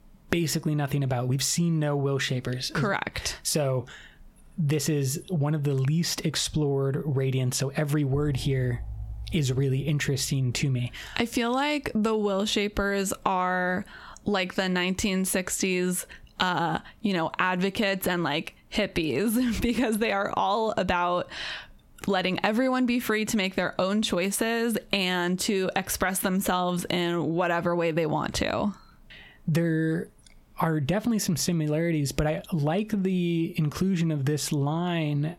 basically nothing about we've seen no will shapers correct so this is one of the least explored Radiance. so every word here is really interesting to me i feel like the will shapers are like the 1960s uh you know advocates and like hippies because they are all about letting everyone be free to make their own choices and to express themselves in whatever way they want to there are definitely some similarities but i like the inclusion of this line